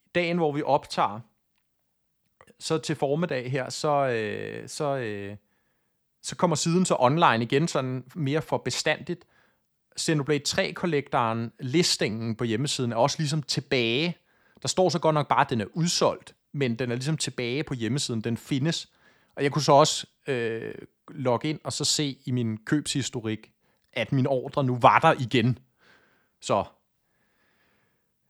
dagen hvor vi optager, så til formiddag her, så øh, så, øh, så kommer siden så online igen, sådan mere for bestandigt. Så nu bliver 3-kollektoren, listingen på hjemmesiden er også ligesom tilbage. Der står så godt nok bare, at den er udsolgt, men den er ligesom tilbage på hjemmesiden, den findes. Og jeg kunne så også øh, logge ind og så se i min købshistorik, at min ordre nu var der igen. Så...